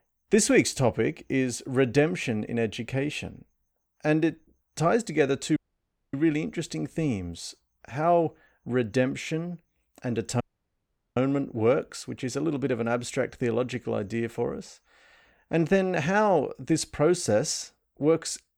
This week's topic is redemption in education, and it ties together two really interesting themes how redemption and atonement works, which is a little bit of an abstract theological idea for us. And then how this process works